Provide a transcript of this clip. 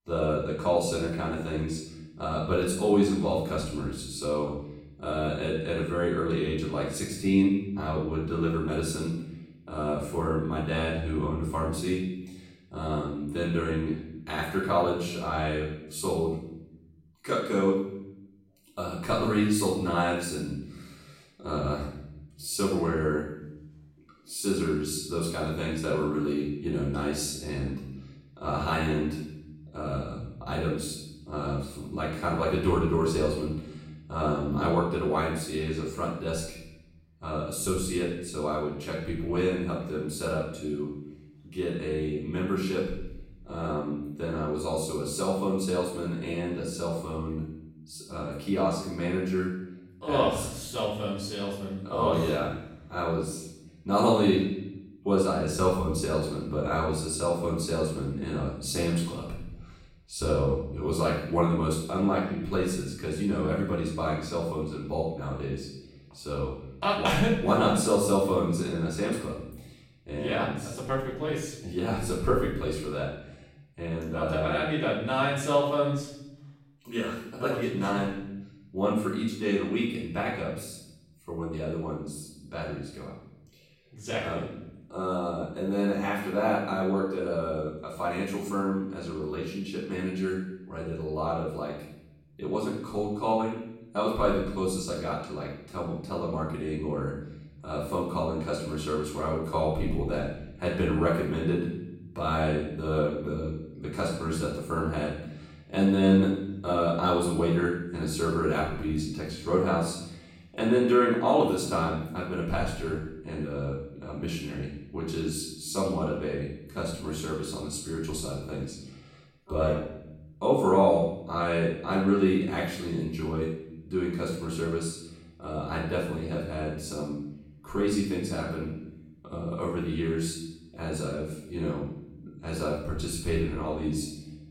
the the call center kind of things. Uh, but it's always involved customers. So uh, at at a very early age of like sixteen, I would deliver medicine uh, for my dad who owned a pharmacy. Um, then during after college, I sold Cutco uh, cutlery, sold knives and uh, silverware. Scissors, those kind of things that were really, you know, nice and uh, high end uh, items, uh, like kind of like a door to door salesman. Um, I worked at a YMCA as a front desk uh, associate. So I would check people in, help them set up to get a membership. Um, then I was also a cell phone salesman and a cell phone uh, kiosk manager. Ugh, a, cell phone salesman. Oh, Ugh. yeah. I was. Not only was I a cell phone salesman, but I was a cell phone salesman in a Sam's Club. So it was like one of the most unlikely places because, you know, everybody's buying cell phones in bulk nowadays. So uh, why, why not sell cell phones in a Sam's Club? And yeah, that's a perfect place. Yeah, it's a perfect place for that. And uh, you, I need to have nine cell phones. Yeah, I'd How like to get nine, spend? one for each day of the week and backups for when the other one's batteries go out. Exactly. Um, uh, and then after that, I worked at a, a financial firm as a relationship manager where I did a lot of like, it wasn't cold calling. That was probably the closest I got to like tel- telemarketing or uh, phone calling customer service where I would call people that had been recommended by the, the, the customers that the firm had. And then uh, I was a waiter and a server at Applebee's and Texas Roadhouse. And then during all of this time, I've been a pastor. And a, a missionary, which is somewhat of a customer service on the spiritual side of things, but oh, yeah. overall, I I really actually enjoy doing customer service. Uh, I definitely have had some crazy things happen uh, over the years as I've you know as I've participated in all these